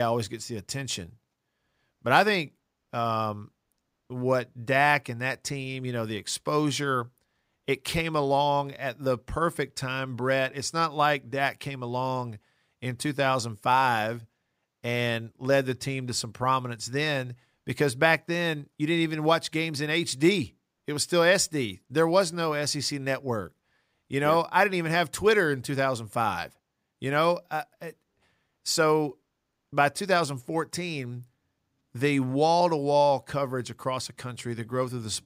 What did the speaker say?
always gets the attention. But I think um, what Dak and that team, you know, the exposure, it came along at the perfect time, Brett. It's not like Dak came along in 2005 and led the team to some prominence then, because back then you didn't even watch games in HD, it was still SD. There was no SEC network. You know, yeah. I didn't even have Twitter in 2005. You know, uh, so by 2014, the wall to wall coverage across the country, the growth of the